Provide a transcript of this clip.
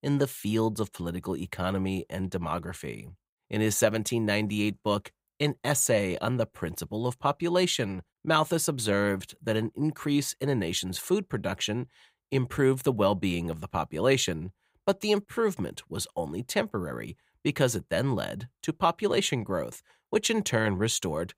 in the fields of political economy and demography in his 1798 book in essay on the principle of population, Malthus observed that an increase in a nation's food production improved the well-being of the population, but the improvement was only temporary because it then led to population growth, which in turn restored